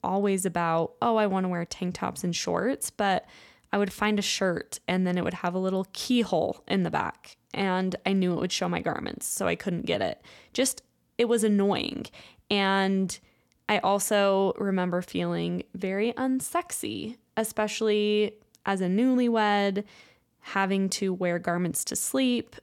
always about, oh, I wanna wear tank tops and shorts, but I would find a shirt and then it would have a little keyhole in the back. And I knew it would show my garments, so I couldn't get it. Just, it was annoying. And I also remember feeling very unsexy, especially as a newlywed. Having to wear garments to sleep